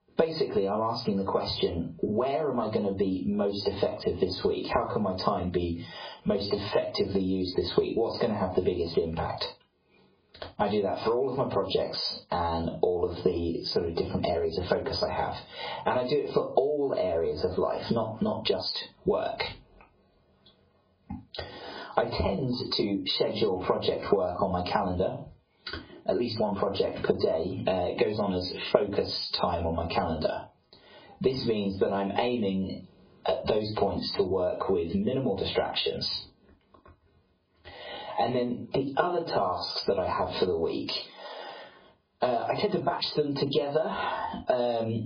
Basically, I'm asking the question: Where am I going to be most effective this week? How can my time be most effectively used this week? What's going to have the biggest impact? I do that for all of my projects and all of the sort of different areas of focus I have, and I do it for all areas of life, not not just work. I tend to schedule project work on my calendar, at least one project per day. Uh, it goes on as focus time on my calendar. This means that I'm aiming at those points to work with minimal distractions. And then the other tasks that I have for the week, uh, I tend to batch them together um,